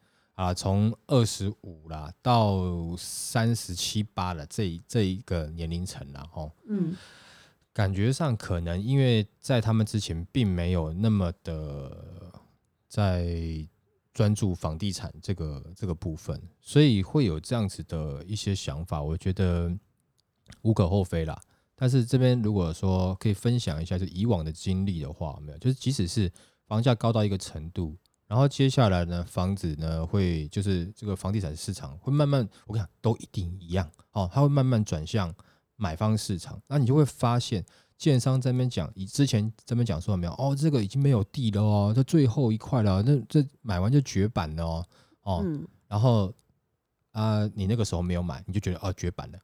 啊，从二十五啦到三十七八了这一这一个年龄层了，吼，嗯，感觉上可能因为在他们之前并没有那么的在专注房地产这个这个部分，所以会有这样子的一些想法，我觉得无可厚非啦。但是这边如果说可以分享一下，就以往的经历的话，没有，就是即使是房价高到一个程度，然后接下来呢，房子呢会就是这个房地产市场会慢慢，我跟你讲，都一定一样哦，它会慢慢转向买方市场，那你就会发现建商这边讲以之前这边讲说有没有哦，这个已经没有地了哦，这最后一块了，那这买完就绝版了哦哦，然后啊、呃，你那个时候没有买，你就觉得哦绝版